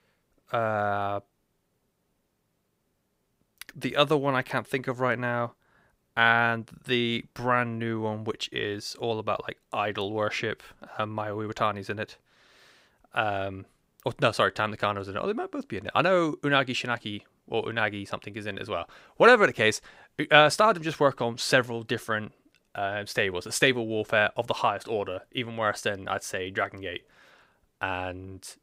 the other one I can't think of right now. And the brand new one which is all about like idol worship. Um uh, Mywatani's in it. Um Oh, no, sorry, Tam Nakano's in it. Oh, they might both be in it. I know Unagi Shinaki, or Unagi something, is in it as well. Whatever the case, uh, Stardom just work on several different uh, stables. A stable warfare of the highest order. Even worse than, I'd say, Dragon Gate. And,